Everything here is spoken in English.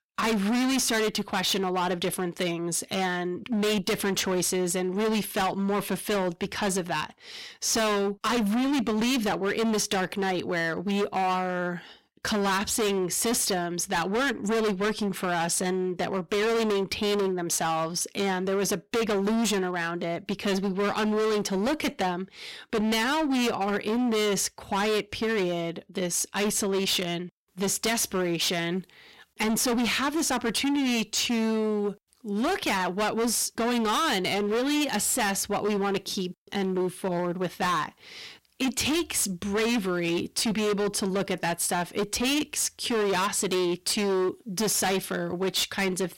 I really started to question a lot of different things and made different choices and really felt more fulfilled because of that. So, I really believe that we're in this dark night where we are collapsing systems that weren't really working for us and that were barely maintaining themselves. And there was a big illusion around it because we were unwilling to look at them. But now we are in this quiet period, this isolation, this desperation. And so we have this opportunity to look at what was going on and really assess what we want to keep and move forward with that. It takes bravery to be able to look at that stuff, it takes curiosity to decipher which kinds of